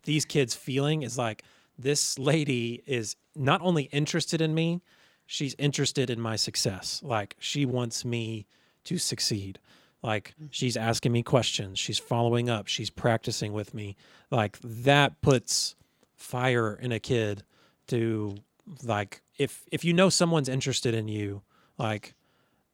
these kids feeling is like this lady is not only interested in me she's interested in my success like she wants me to succeed like she's asking me questions she's following up she's practicing with me like that puts fire in a kid to like if if you know someone's interested in you like